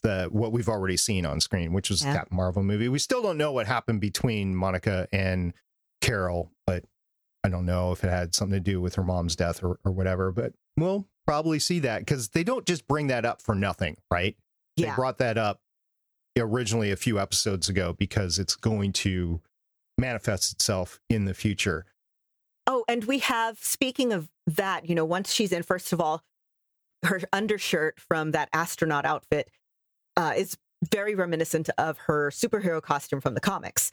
the what we've already seen on screen which was yeah. that marvel movie we still don't know what happened between monica and carol but i don't know if it had something to do with her mom's death or, or whatever but we'll probably see that because they don't just bring that up for nothing right yeah. they brought that up originally a few episodes ago because it's going to manifest itself in the future Oh, and we have, speaking of that, you know, once she's in, first of all, her undershirt from that astronaut outfit uh, is very reminiscent of her superhero costume from the comics.